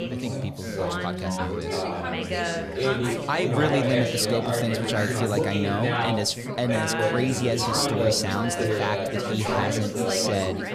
i think people who watch the podcast know this i really limit the scope of things which i feel like i know and as, f- and as crazy as his story sounds the fact that he hasn't said